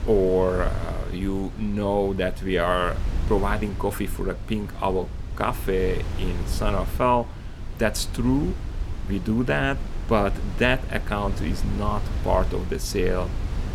or uh, you know that we are providing coffee for a Pink Owl Cafe in San Rafael that's true we do that but that account is not part of the sale